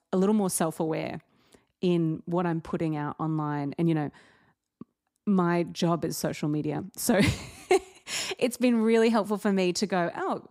a little more self-aware in what I'm putting out online? And, you know my job is social media so it's been really helpful for me to go oh